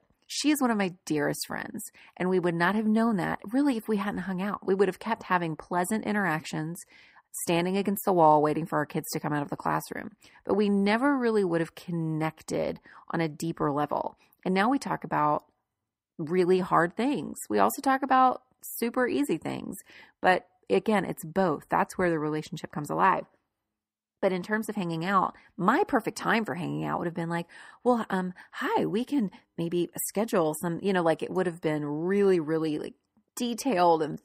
She is one of my dearest friends. And we would not have known that really if we hadn't hung out. We would have kept having pleasant interactions, standing against the wall, waiting for our kids to come out of the classroom. But we never really would have connected on a deeper level. And now we talk about really hard things. We also talk about super easy things. But again, it's both. That's where the relationship comes alive. But in terms of hanging out, my perfect time for hanging out would have been like, well, um, hi, we can maybe schedule some, you know, like it would have been really, really like detailed and